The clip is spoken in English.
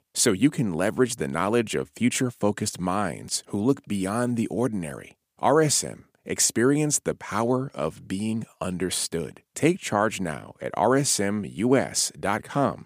so you can leverage the knowledge of future focused minds who look beyond the ordinary. RSM experience the power of being understood take charge now at rsmus.com